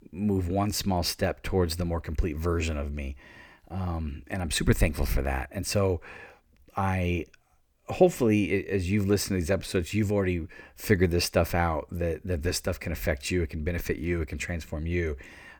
move one small step towards the more complete version of me um, and i'm super thankful for that and so i hopefully as you've listened to these episodes you've already figured this stuff out that, that this stuff can affect you it can benefit you it can transform you um, but i wanted to share you know what it's meant for me and how much I, I really enjoyed that and so that segues into the the other thing that i the last thing that i wanted to share which is what's next wh- where to go from here